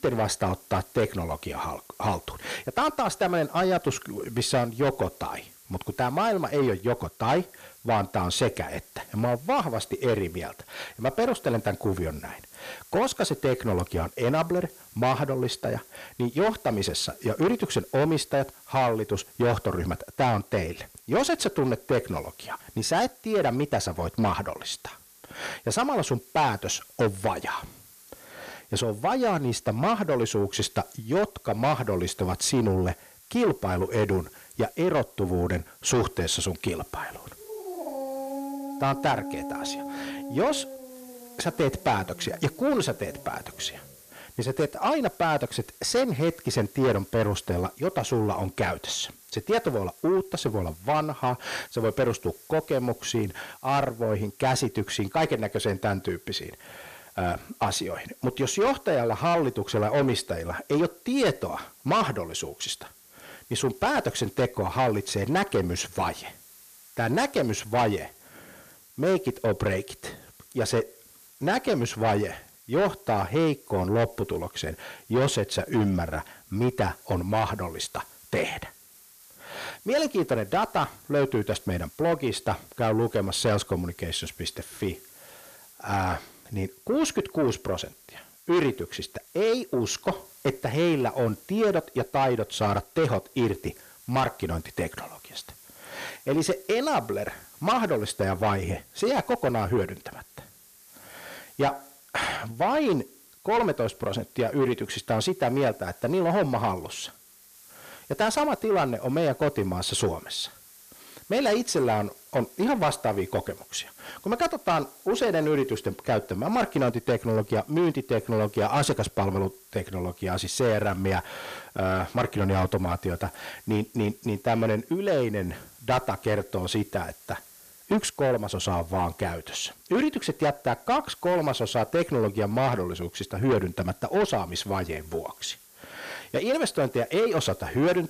vasta ottaa teknologia haltuun. Ja tämä on taas tämmöinen ajatus, missä on joko tai. Mutta kun tämä maailma ei ole joko tai, vaan tämä on sekä että. Ja mä oon vahvasti eri mieltä. Ja mä perustelen tämän kuvion näin. Koska se teknologia on enabler, mahdollistaja, niin johtamisessa ja yrityksen omistajat, hallitus, johtoryhmät, tämä on teille. Jos et sä tunne teknologiaa, niin sä et tiedä, mitä sä voit mahdollistaa. Ja samalla sun päätös on vajaa. Ja se on vajaa niistä mahdollisuuksista, jotka mahdollistavat sinulle kilpailuedun ja erottuvuuden suhteessa sun kilpailuun. Tämä on tärkeä asia. Jos sä teet päätöksiä ja kun sä teet päätöksiä, niin sä teet aina päätökset sen hetkisen tiedon perusteella, jota sulla on käytössä. Se tieto voi olla uutta, se voi olla vanhaa, se voi perustua kokemuksiin, arvoihin, käsityksiin, kaiken näköiseen tämän tyyppisiin asioihin. Mutta jos johtajalla, hallituksella ja omistajilla ei ole tietoa mahdollisuuksista, niin sun päätöksentekoa hallitsee näkemysvaje. Tämä näkemysvaje, make it or break it, ja se näkemysvaje johtaa heikkoon lopputulokseen, jos et sä ymmärrä, mitä on mahdollista tehdä. Mielenkiintoinen data löytyy tästä meidän blogista, käy lukemassa salescommunications.fi, äh, niin 66 prosenttia yrityksistä ei usko, että heillä on tiedot ja taidot saada tehot irti markkinointiteknologiasta. Eli se enabler, mahdollistaja vaihe, se jää kokonaan hyödyntämättä. Ja vain 13 prosenttia yrityksistä on sitä mieltä, että niillä on homma hallussa. Ja tämä sama tilanne on meidän kotimaassa Suomessa. Meillä itsellä on, on ihan vastaavia kokemuksia. Kun me katsotaan useiden yritysten käyttämää markkinointiteknologiaa, myyntiteknologiaa, asiakaspalveluteknologiaa, siis CRM- ja äh, markkinoinnin automaatiota, niin, niin, niin tämmöinen yleinen data kertoo sitä, että yksi kolmasosa on vaan käytössä. Yritykset jättää kaksi kolmasosaa teknologian mahdollisuuksista hyödyntämättä osaamisvajeen vuoksi. Ja investointeja ei osata